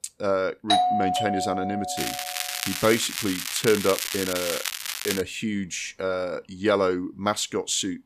uh, maintain his anonymity, he basically turned up in a in a huge uh, yellow mascot suit.